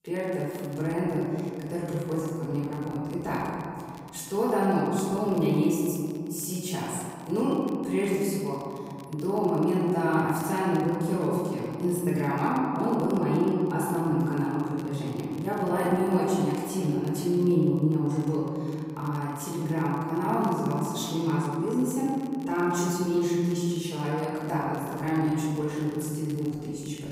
бренда, которые приходят ко мне в работу. Итак, что дано, что у меня есть сейчас? Ну, прежде всего, до момента официальной блокировки Инстаграма он был моим основным каналом продвижения. Я была не очень активна, но тем не менее у меня уже был а, телеграм-канал, он назывался «Шлемазл в бизнесе». Там чуть меньше тысячи человек, да, в Инстаграме чуть больше 22 тысяч